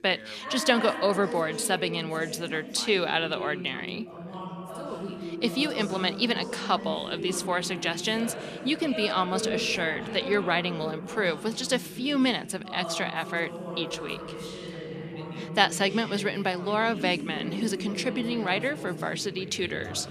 but just don't go overboard subbing in words that are too out of the ordinary. If you implement even a couple of these four suggestions, you can be almost assured that your writing will improve with just a few minutes of extra effort each week. That segment was written by Laura Wegman, who's a contributing writer for Varsity Tutors,